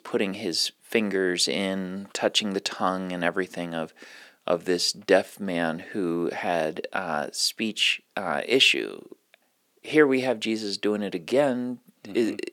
putting his fingers in, touching the tongue and everything of, of this deaf man who had a uh, speech uh, issue. Here we have Jesus doing it again. Is,